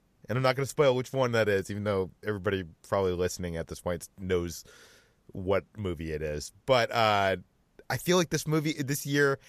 and i'm not gonna spoil which one that is even though everybody probably listening at this point knows what movie it is but uh i feel like this movie this year